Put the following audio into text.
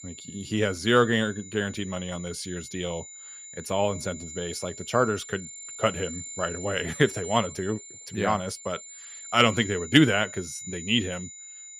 like he has zero guaranteed money on this year's deal it's all incentive based. Like the charters could cut him right away if they wanted to. To be yeah. honest, but I don't think they would do that because they need him.